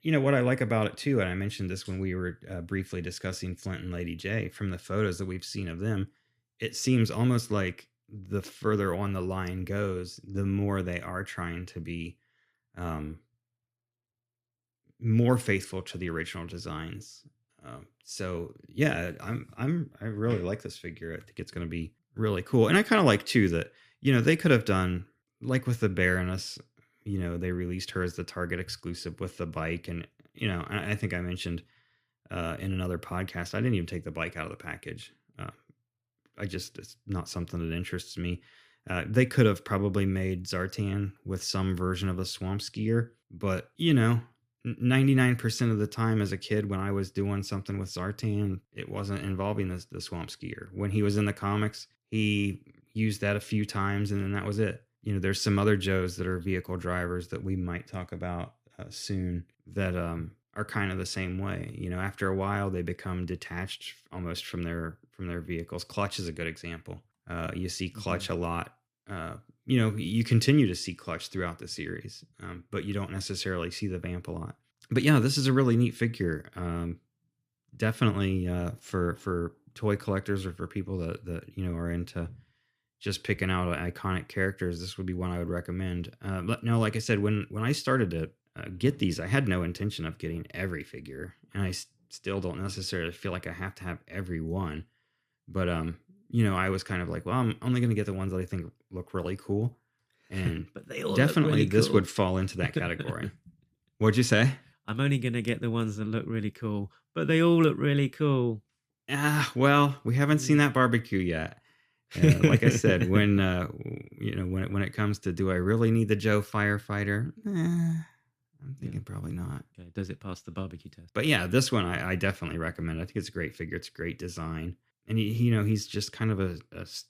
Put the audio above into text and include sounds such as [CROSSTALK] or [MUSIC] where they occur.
you know what i like about it too and i mentioned this when we were uh, briefly discussing flint and lady j from the photos that we've seen of them it seems almost like the further on the line goes the more they are trying to be um more faithful to the original designs um, so yeah i'm i'm i really like this figure i think it's going to be really cool and i kind of like too that you know they could have done like with the baroness you know, they released her as the Target exclusive with the bike. And, you know, I, I think I mentioned uh, in another podcast, I didn't even take the bike out of the package. Uh, I just, it's not something that interests me. Uh, they could have probably made Zartan with some version of a swamp skier. But, you know, 99% of the time as a kid, when I was doing something with Zartan, it wasn't involving the, the swamp skier. When he was in the comics, he used that a few times and then that was it you know there's some other joes that are vehicle drivers that we might talk about uh, soon that um, are kind of the same way you know after a while they become detached almost from their from their vehicles clutch is a good example uh, you see clutch mm-hmm. a lot uh, you know you continue to see clutch throughout the series um, but you don't necessarily see the vamp a lot but yeah this is a really neat figure um, definitely uh, for for toy collectors or for people that that you know are into just picking out iconic characters, this would be one I would recommend. Uh, but no, like I said, when when I started to uh, get these, I had no intention of getting every figure, and I st- still don't necessarily feel like I have to have every one. But um, you know, I was kind of like, well, I'm only going to get the ones that I think look really cool, and [LAUGHS] but they all definitely look really cool. this would fall into that category. [LAUGHS] What'd you say? I'm only going to get the ones that look really cool, but they all look really cool. Ah, uh, well, we haven't seen that barbecue yet. [LAUGHS] uh, like i said when uh you know when, when it comes to do i really need the joe firefighter eh, i'm thinking yeah. probably not okay. does it pass the barbecue test but yeah this one I, I definitely recommend i think it's a great figure it's great design and he, he, you know he's just kind of a, a